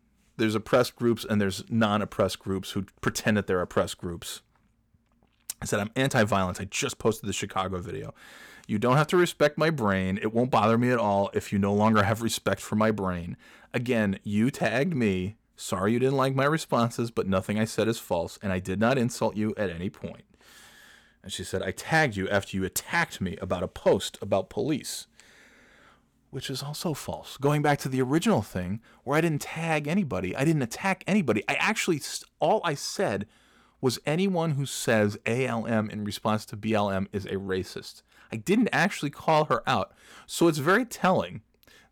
there's oppressed groups and there's non oppressed groups who pretend that they're oppressed groups. I said, I'm anti violence. I just posted the Chicago video. You don't have to respect my brain. It won't bother me at all if you no longer have respect for my brain. Again, you tagged me. Sorry you didn't like my responses, but nothing I said is false, and I did not insult you at any point. And she said, I tagged you after you attacked me about a post about police, which is also false. Going back to the original thing where I didn't tag anybody, I didn't attack anybody. I actually, all I said was anyone who says ALM in response to BLM is a racist. I didn't actually call her out. So it's very telling.